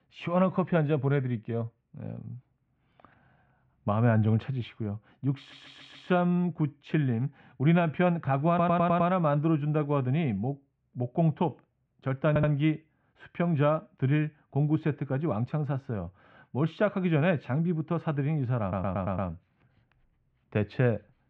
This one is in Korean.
시원한 커피 한잔 보내드릴게요. 마음의 안정을 찾으시고요. 6397님, 우리 남편 가구 하나 만들어준다고 하더니 목, 목공톱, 절단기, 수평자, 드릴, 공구 세트까지 왕창 샀어요. 뭘 시작하기 전에 장비부터 사드린 이 사람. 대체